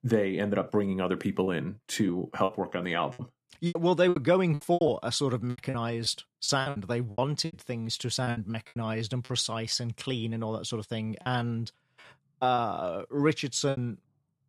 they ended up bringing other people in to help work on the album. Yeah, well they were going for a sort of mechanized sound. They wanted things to sound mechanized and precise and clean and all that sort of thing and uh Richardson